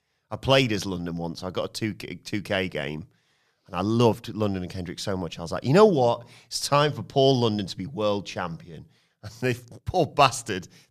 I played as London once. I got a 2K, 2K game. And I loved London and Kendrick so much. I was like, you know what? It's time for Paul London to be world champion. And they, Poor bastard.